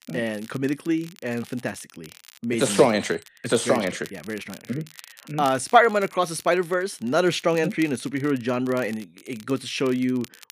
and comedically and fantastically. Amazing. It's a strong entry. It's a strong very, entry. Yeah, very strong entry. Mm-hmm. Uh, Spider Man Across the Spider Verse, another strong entry in the superhero genre, and it, it goes to show you